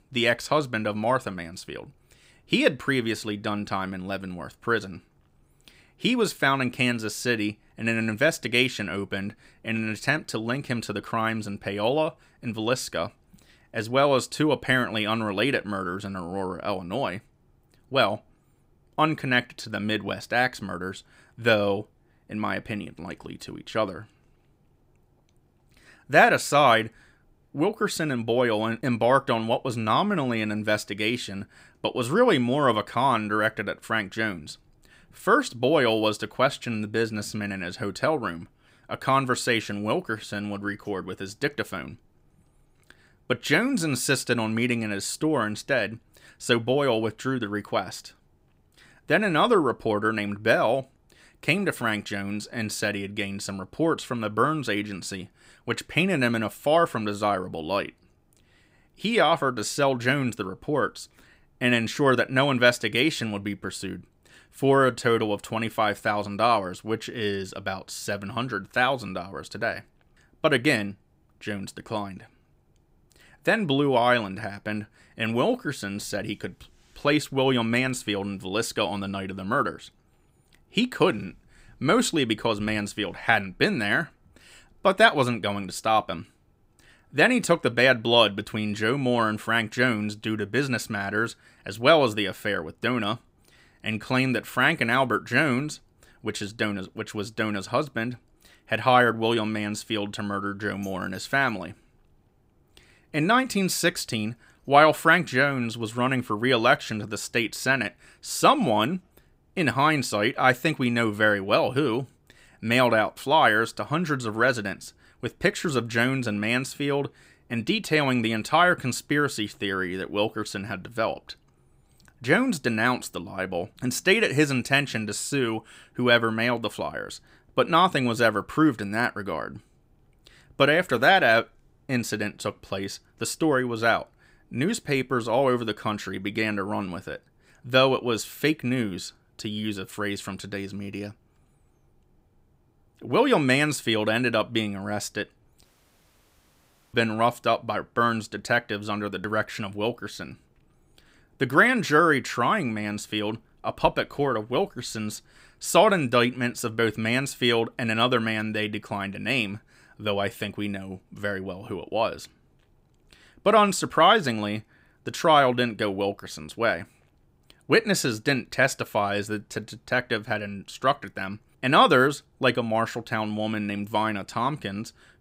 the ex husband of Martha Mansfield. He had previously done time in Leavenworth Prison. He was found in Kansas City, and an investigation opened in an attempt to link him to the crimes in Payola and Villisca, as well as two apparently unrelated murders in Aurora, Illinois. Well, unconnected to the Midwest Axe murders, though, in my opinion, likely to each other. That aside, Wilkerson and Boyle embarked on what was nominally an investigation, but was really more of a con directed at Frank Jones. First, Boyle was to question the businessman in his hotel room, a conversation Wilkerson would record with his dictaphone. But Jones insisted on meeting in his store instead, so Boyle withdrew the request. Then another reporter named Bell came to Frank Jones and said he had gained some reports from the Burns agency. Which painted him in a far from desirable light. He offered to sell Jones the reports and ensure that no investigation would be pursued for a total of $25,000, which is about $700,000 today. But again, Jones declined. Then Blue Island happened, and Wilkerson said he could p- place William Mansfield in Villisca on the night of the murders. He couldn't, mostly because Mansfield hadn't been there. But that wasn't going to stop him. Then he took the bad blood between Joe Moore and Frank Jones due to business matters, as well as the affair with Dona, and claimed that Frank and Albert Jones, which is Dona which was Dona's husband, had hired William Mansfield to murder Joe Moore and his family. In 1916, while Frank Jones was running for re election to the state senate, someone, in hindsight, I think we know very well who. Mailed out flyers to hundreds of residents with pictures of Jones and Mansfield and detailing the entire conspiracy theory that Wilkerson had developed. Jones denounced the libel and stated his intention to sue whoever mailed the flyers, but nothing was ever proved in that regard. But after that out- incident took place, the story was out. Newspapers all over the country began to run with it, though it was fake news, to use a phrase from today's media. William Mansfield ended up being arrested. been roughed up by Burns detectives under the direction of Wilkerson. The grand jury trying Mansfield, a puppet court of Wilkerson's, sought indictments of both Mansfield and another man they declined to name, though I think we know very well who it was. But unsurprisingly, the trial didn't go Wilkerson's way. Witnesses didn't testify as the detective had instructed them. And others, like a Marshalltown woman named Vina Tompkins,